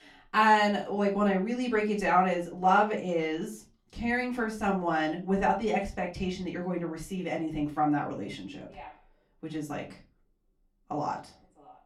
And like, when I really break it down, is love is. Caring for someone without the expectation that you're going to receive anything from that relationship. Yeah. Which is, like, a lot.